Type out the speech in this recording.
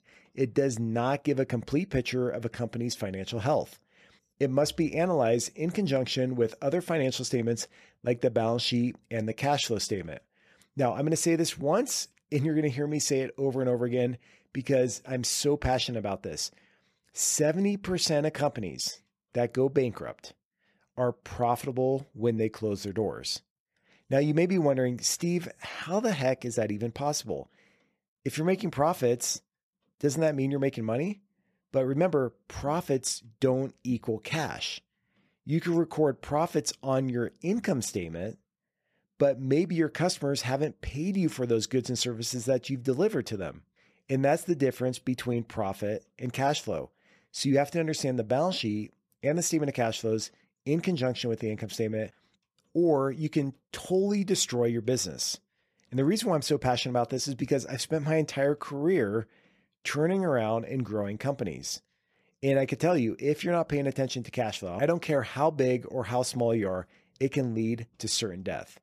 it does not give a complete picture of a company's financial health. It must be analyzed in conjunction with other financial statements like the balance sheet and the cash flow statement. Now, I'm going to say this once, and you're going to hear me say it over and over again because I'm so passionate about this. 70% of companies that go bankrupt. Are profitable when they close their doors. Now you may be wondering, Steve, how the heck is that even possible? If you're making profits, doesn't that mean you're making money? But remember, profits don't equal cash. You can record profits on your income statement, but maybe your customers haven't paid you for those goods and services that you've delivered to them. And that's the difference between profit and cash flow. So you have to understand the balance sheet and the statement of cash flows in conjunction with the income statement or you can totally destroy your business and the reason why i'm so passionate about this is because i've spent my entire career turning around and growing companies and i can tell you if you're not paying attention to cash flow i don't care how big or how small you are it can lead to certain death